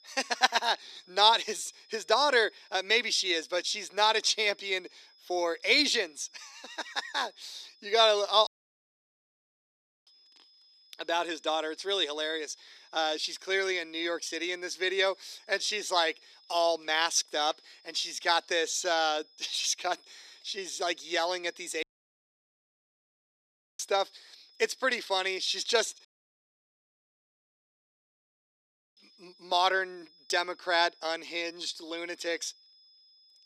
not his his daughter. Uh, maybe she is, but she's not a champion for Asians. you gotta. I'll, about his daughter. It's really hilarious. Uh, she's clearly in New York City in this video, and she's like all masked up, and she's got this. Uh, she's got. She's like yelling at these Asian stuff. It's pretty funny. She's just. modern Democrat unhinged lunatics.